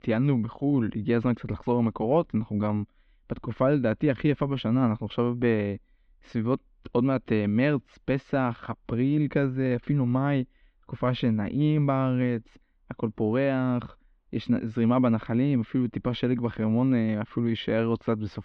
בחו"ל, הגיע הזמן קצת לחזור למקורות, אנחנו גם בתקופה לדעתי הכי יפה בשנה, אנחנו עכשיו בסביבות עוד מעט מרץ, פסח, אפריל כזה, אפילו מאי, תקופה שנעים בארץ, הכל פורח, יש זרימה בנחלים, אפילו טיפה שלג בחרמון אפילו יישאר עוד קצת